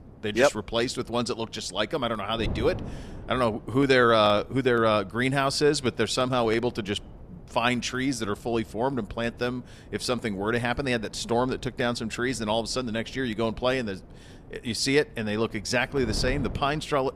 They just yep. replaced with ones that look just like them. I don't know how they do it. I don't know who their uh, who their uh, greenhouse is, but they're somehow able to just find trees that are fully formed and plant them. If something were to happen, they had that storm that took down some trees, and all of a sudden the next year you go and play and there's, you see it, and they look exactly the same. The pine